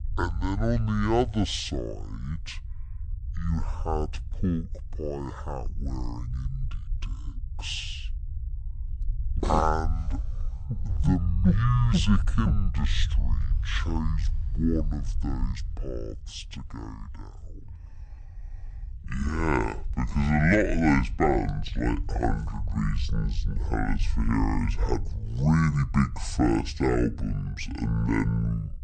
And then on the other side, you had pork pie hat wearing indie dicks. And the music industry chose one of those paths to go down. Yeah, because a lot of those bands, like Hundred Reasons and Hell is for Heroes, had really big first albums and then